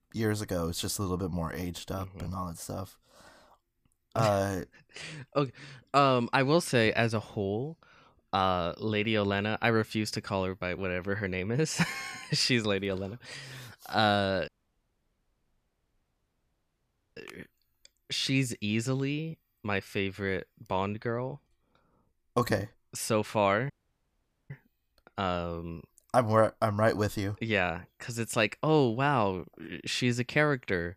years ago. It's just a little bit more aged up mm-hmm. and all that stuff. Uh, okay. Um, I will say, as a whole, uh, Lady Elena, I refuse to call her by whatever her name is. she's Lady Elena. Uh, she's easily my favorite Bond girl. Okay. So far, um, I'm am wh- I'm right with you. Yeah, because it's like, oh wow, she's a character,